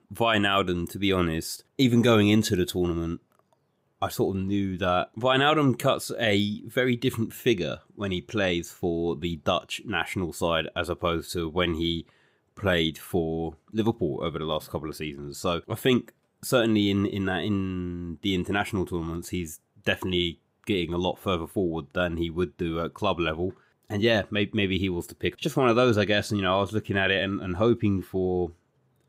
Alden to be honest even going into the tournament I sort of knew that Wijnaldum cuts a very different figure when he plays for the Dutch national side as opposed to when he played for Liverpool over the last couple of seasons so I think Certainly, in in that in the international tournaments, he's definitely getting a lot further forward than he would do at club level. And yeah, maybe, maybe he was to pick just one of those, I guess. And, you know, I was looking at it and, and hoping for